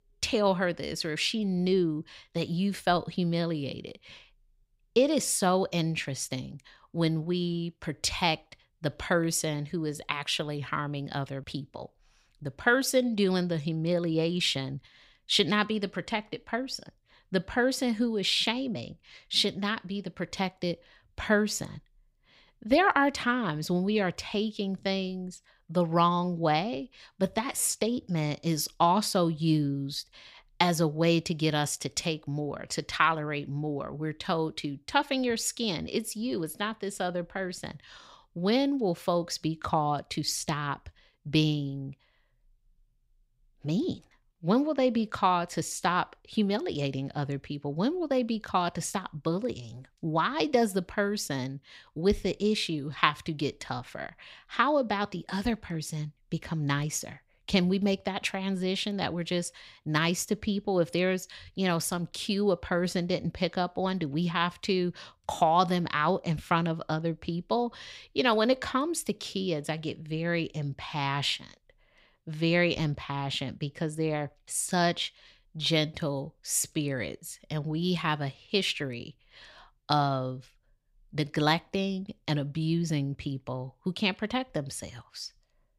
tell her this or if she knew that you felt humiliated. It is so interesting when we protect the person who is actually harming other people. The person doing the humiliation should not be the protected person. The person who is shaming should not be the protected person. There are times when we are taking things the wrong way, but that statement is also used as a way to get us to take more, to tolerate more. We're told to toughen your skin. It's you, it's not this other person. When will folks be called to stop being? mean when will they be called to stop humiliating other people when will they be called to stop bullying why does the person with the issue have to get tougher how about the other person become nicer can we make that transition that we're just nice to people if there's you know some cue a person didn't pick up on do we have to call them out in front of other people you know when it comes to kids i get very impassioned very impassioned because they are such gentle spirits, and we have a history of neglecting and abusing people who can't protect themselves.